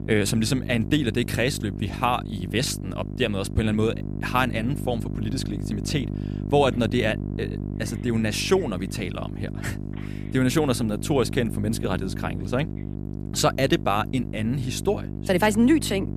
øh, som ligesom er en del af det kredsløb, vi har i Vesten, og dermed også på en eller anden måde har en anden form for politisk legitimitet, hvor at når det er, øh, altså det er jo nationer, vi taler om her, det er jo nationer, som er kendt for menneskerettighedskrænkelser, ikke? så er det bare en anden historie. Så det er faktisk en ny ting,